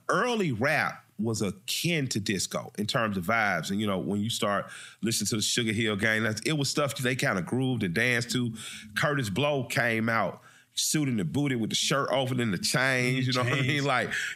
early rap was akin to disco in terms of vibes. And you know when you start listening to the Sugar Hill Gang, that's, it was stuff that they kind of grooved and danced to. Mm-hmm. Curtis Blow came out, suiting the booty with the shirt open and the chains. Mm-hmm. You know James. what I mean? Like